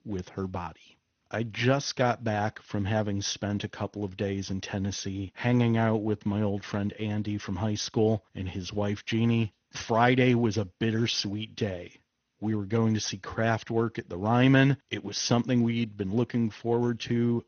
with her body. I just got back from having spent a couple of days in Tennessee hanging out with my old friend Andy from high school and his wife Jeannie. Friday was a bittersweet day. We were going to see craft work at the Ryman, it was something we'd been looking forward to.